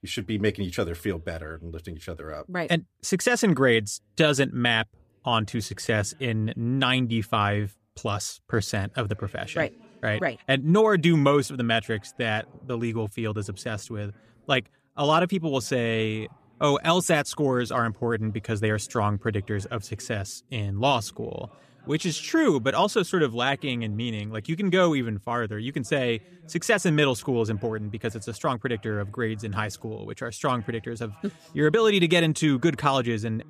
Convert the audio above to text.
You should be making each other feel better and lifting each other up. Right. And success in grades doesn't map onto success in 95 plus percent of the profession. Right. Right. right. And nor do most of the metrics that the legal field is obsessed with. Like a lot of people will say, oh, LSAT scores are important because they are strong predictors of success in law school. Which is true, but also sort of lacking in meaning. Like you can go even farther. You can say success in middle school is important because it's a strong predictor of grades in high school, which are strong predictors of your ability to get into good colleges and